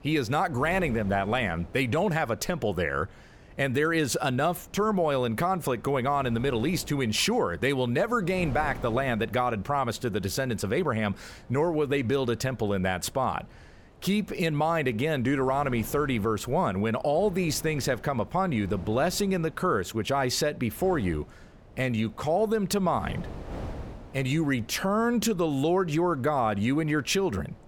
He is not granting them that land. They don't have a temple there. And there is enough turmoil and conflict going on in the Middle East to ensure they will never gain back the land that God had promised to the descendants of Abraham, nor will they build a temple in that spot. Keep in mind again Deuteronomy 30, verse 1: when all these things have come upon you, the blessing and the curse which I set before you, and you call them to mind, and you return to the Lord your God, you and your children